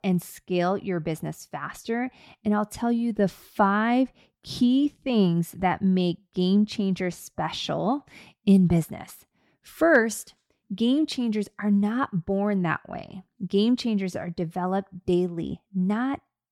and scale your business faster. And I'll tell you the five key things that make game changers special in business. First, game changers are not born that way, game changers are developed daily, not